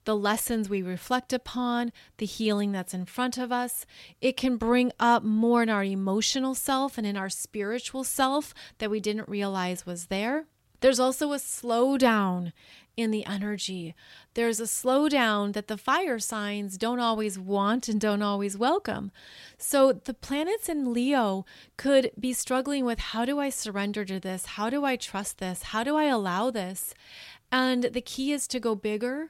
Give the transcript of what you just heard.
the lessons we reflect upon the healing that's in front of us it can bring up more in our emotional self and in our spiritual self that we didn't realize was there there's also a slowdown in the energy there's a slowdown that the fire signs don't always want and don't always welcome so, the planets in Leo could be struggling with how do I surrender to this? How do I trust this? How do I allow this? And the key is to go bigger